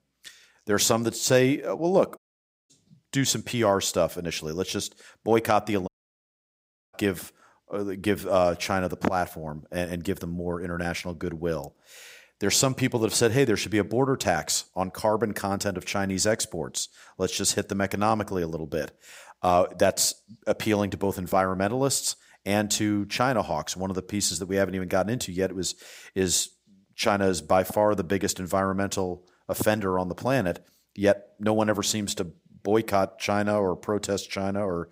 There are some that say, well, look, do some PR stuff initially. Let's just boycott the Olympics. give uh, give uh, China the platform and, and give them more international goodwill. There's some people that have said, hey, there should be a border tax on carbon content of Chinese exports. Let's just hit them economically a little bit. Uh, that's appealing to both environmentalists and to China hawks. One of the pieces that we haven't even gotten into yet was, is China is by far the biggest environmental offender on the planet, yet no one ever seems to boycott China or protest China or